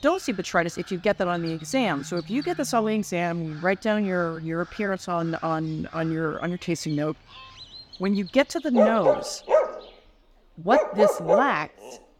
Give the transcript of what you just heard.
don't see botrytis? If you get that on the exam, so if you get this on the exam, you write down your your appearance on, on on your on your tasting note. When you get to the nose, what this lacks